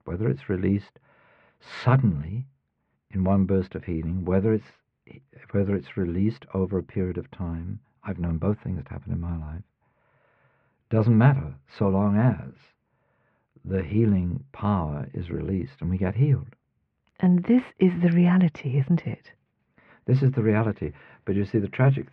Whether it's released, Suddenly, in one burst of healing, whether it's, whether it's released over a period of time, I've known both things to happen in my life, doesn't matter so long as the healing power is released and we get healed. And this is the reality, isn't it? This is the reality. But you see, the tragic